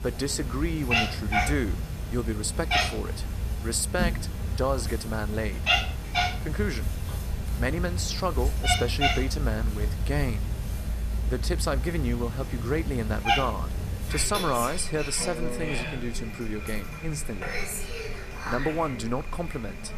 but disagree when you truly do. You'll be respected for it. Respect does get a man laid. Conclusion. Many men struggle, especially beta men with game. The tips I've given you will help you greatly in that regard. To summarize, here are the seven things you can do to improve your game instantly. Number one, do not compliment.